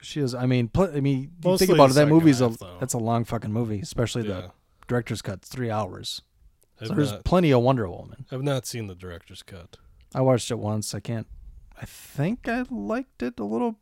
She is. I mean, pl- I mean, you Mostly think about it—that movie's a—that's a, a long fucking movie, especially yeah. the director's cut, three hours. So there's not, plenty of Wonder Woman. I've not seen the director's cut. I watched it once. I can't. I think I liked it a